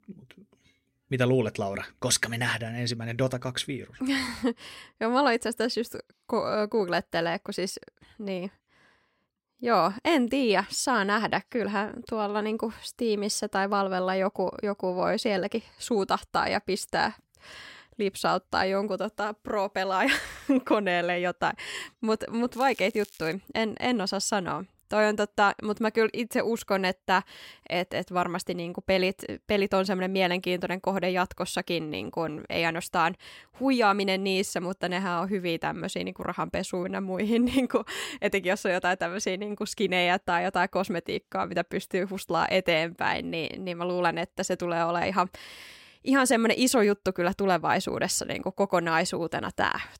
mitä luulet, Laura, koska me nähdään ensimmäinen Dota 2 virus? joo, mä itse asiassa just googlettelee, kun siis, niin, joo, en tiedä, saa nähdä. Kyllähän tuolla kuin niinku tai Valvella joku, joku, voi sielläkin suutahtaa ja pistää lipsauttaa jonkun tota pro koneelle jotain, mutta mut vaikeita juttuja, en, en osaa sanoa. Mutta mut mä kyllä itse uskon, että et, et varmasti niinku pelit, pelit on semmoinen mielenkiintoinen kohde jatkossakin, niinku, ei ainoastaan huijaaminen niissä, mutta nehän on hyviä tämmöisiä niinku, rahanpesuina muihin, niinku, etenkin jos on jotain tämmöisiä niinku, skinejä tai jotain kosmetiikkaa, mitä pystyy hustlaa eteenpäin, niin, niin mä luulen, että se tulee olemaan ihan, ihan semmoinen iso juttu kyllä tulevaisuudessa niinku, kokonaisuutena